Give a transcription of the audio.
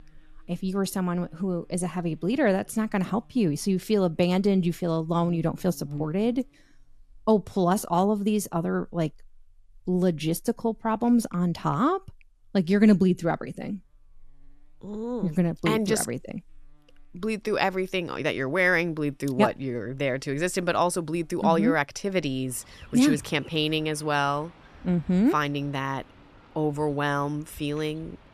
if you were someone who is a heavy bleeder that's not going to help you so you feel abandoned you feel alone you don't feel supported oh plus all of these other like logistical problems on top like you're going to bleed through everything Ooh. you're going to bleed and through everything bleed through everything that you're wearing bleed through yep. what you're there to exist in but also bleed through mm-hmm. all your activities when yeah. she was campaigning as well mm-hmm. finding that overwhelm feeling